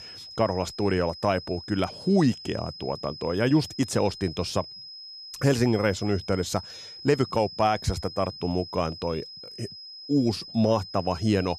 Karhola Studiolla taipuu kyllä huikeaa tuotantoa. Ja just itse ostin tuossa Helsingin reissun yhteydessä levykauppa x tarttu mukaan toi uusi, mahtava, hieno